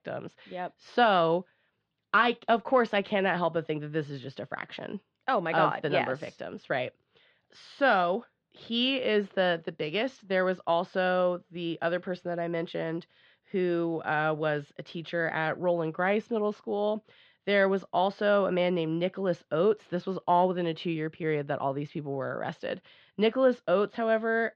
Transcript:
yep, so I of course, I cannot help but think that this is just a fraction. Oh my God, of the number yes. of victims, right. So he is the the biggest. There was also the other person that I mentioned. Who uh, was a teacher at Roland Grice Middle School? There was also a man named Nicholas Oates. This was all within a two year period that all these people were arrested. Nicholas Oates, however,